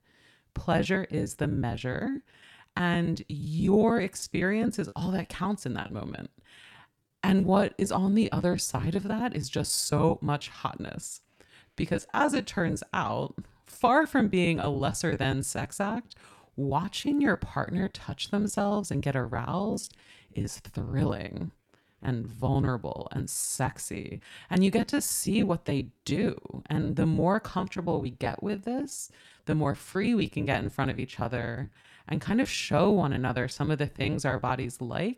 Pleasure is the measure. And your experience is all that counts in that moment. And what is on the other side of that is just so much hotness. Because, as it turns out, far from being a lesser than sex act, watching your partner touch themselves and get aroused is thrilling and vulnerable and sexy. And you get to see what they do. And the more comfortable we get with this, the more free we can get in front of each other and kind of show one another some of the things our bodies